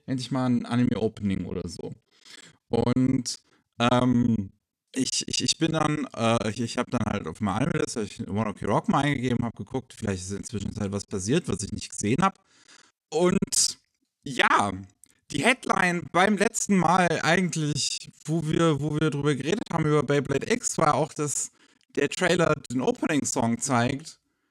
endlich mal ein Anime-Opening oder so? Und ähm, ich, ich, ich bin dann, äh, ich, ich habe dann halt auf meiner Anime-Liste ich One OK Rock mal eingegeben, habe geguckt, vielleicht ist inzwischen halt was passiert, was ich nicht gesehen habe. Und ja. Die Headline beim letzten Mal eigentlich, wo wir, wo wir darüber geredet haben über Beyblade X, war auch, dass der Trailer den Opening-Song zeigt.